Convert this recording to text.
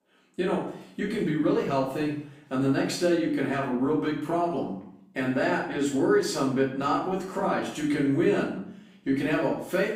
You know, you can be really healthy and the next day you can have a real big problem. And that is worrisome, but not with Christ. You can win. You can have a faith